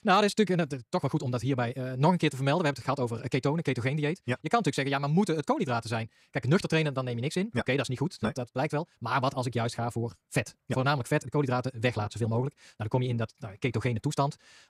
Nou, dat is natuurlijk nou, dat, toch wel goed om dat hierbij uh, nog een keer te vermelden. We hebben het gehad over ketone, ketogene dieet. Ja. Je kan natuurlijk zeggen: ja, maar moeten het koolhydraten zijn? Kijk, nuchter trainen, dan neem je niks in. Ja. Oké, okay, dat is niet goed. Dat, nee. dat blijkt wel. Maar wat als ik juist ga voor vet. Ja. Voornamelijk vet, de koolhydraten weglaat zoveel mogelijk. Nou, dan kom je in dat nou, ketogene toestand.